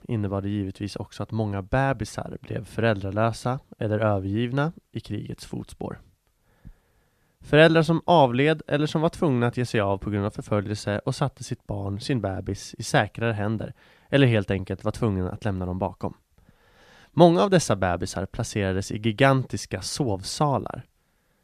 innebar det givetvis också att många bebisar blev föräldralösa eller övergivna i krigets fotspår. Föräldrar som avled eller som var tvungna att ge sig av på grund av förföljelse och satte sitt barn, sin bebis i säkrare händer eller helt enkelt var tvungna att lämna dem bakom. Många av dessa bebisar placerades i gigantiska sovsalar.